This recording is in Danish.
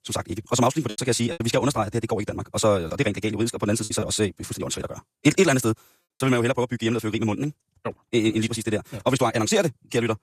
som sagt ikke. Og som afslutning på den, så kan jeg sige, altså vi skal jo understrege, at det her, det går ikke i Danmark. Og, så, og det er rent legal juridisk, og på den anden side, så er det også fuldstændig åndssvagt at gøre. Et, et eller andet sted, så vil man jo hellere prøve at bygge hjemmelavet fyrkeri med munden, ikke? Jo. I, in, in lige præcis det der. Ja. Og hvis du annoncerer det, kære lytter,